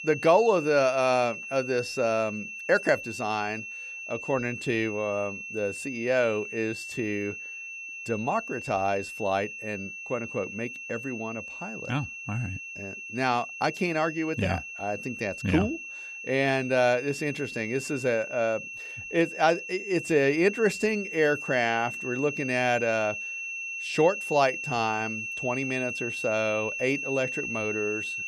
the goal of the uh, of this um, aircraft design. According to um, the CEO, is to democratize flight and "quote unquote" make everyone a pilot. Oh, all right. And now I can't argue with yeah. that. I think that's cool, yeah. and uh, it's interesting. This is a uh, it's I, it's an interesting aircraft. We're looking at a short flight time, twenty minutes or so. Eight electric motors,